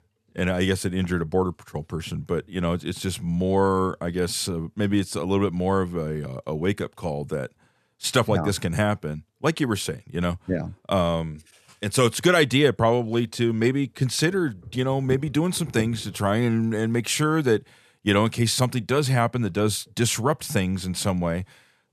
and I guess it injured a border patrol person, but you know, it's, it's just more, I guess, uh, maybe it's a little bit more of a, a wake up call that stuff like yeah. this can happen, like you were saying, you know? Yeah. Um, and so it's a good idea, probably, to maybe consider, you know, maybe doing some things to try and, and make sure that, you know, in case something does happen that does disrupt things in some way,